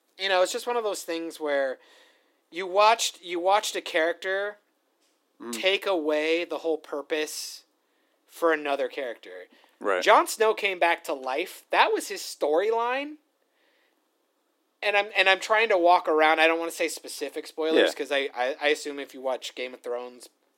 um you know, it's just one of those things where you watched you watched a character mm. take away the whole purpose for another character. Right. Jon Snow came back to life. That was his storyline. And I'm and I'm trying to walk around. I don't want to say specific spoilers, because yeah. I, I, I assume if you watch Game of Thrones,